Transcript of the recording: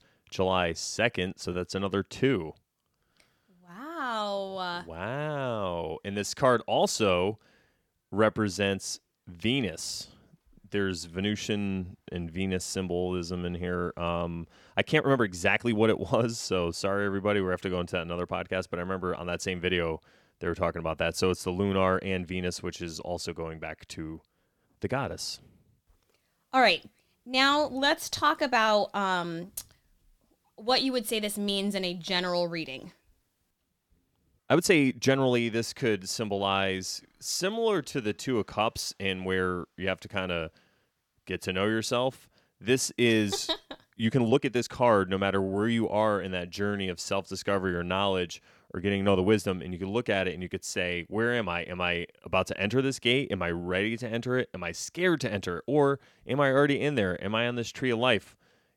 July second, so that's another two. Wow! Wow! And this card also represents Venus. There's Venusian and Venus symbolism in here. Um, I can't remember exactly what it was, so sorry everybody. We have to go into another podcast. But I remember on that same video they were talking about that. So it's the lunar and Venus, which is also going back to the goddess. All right, now let's talk about. Um... What you would say this means in a general reading? I would say generally this could symbolize similar to the Two of Cups and where you have to kind of get to know yourself. This is, you can look at this card no matter where you are in that journey of self discovery or knowledge or getting to know the wisdom, and you can look at it and you could say, Where am I? Am I about to enter this gate? Am I ready to enter it? Am I scared to enter? It? Or am I already in there? Am I on this tree of life?